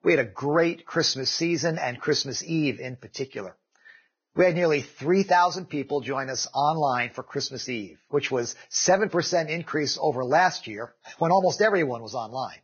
we had a great Christmas season and Christmas Eve in particular. We had nearly 3,000 people join us online for Christmas Eve, which was 7% increase over last year when almost everyone was